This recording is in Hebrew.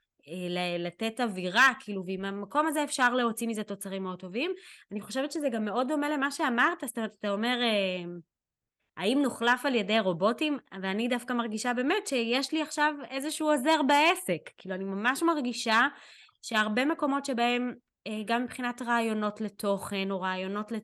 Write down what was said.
לתת אווירה, כאילו ועם המקום הזה אפשר להוציא מזה תוצרים מאוד טובים. אני חושבת שזה גם מאוד דומה למה שאמרת, זאת אומרת, אתה אומר... האם נוחלף על ידי רובוטים? ואני דווקא מרגישה באמת שיש לי עכשיו איזשהו עוזר בעסק. כאילו, אני ממש מרגישה שהרבה מקומות שבהם גם מבחינת רעיונות לתוכן, או רעיונות